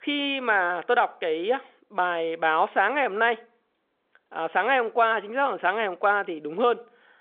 Khi mà tôi đọc cái bài báo sáng ngày hôm nay à, sáng ngày hôm qua, chính xác là sáng ngày hôm qua thì đúng hơn.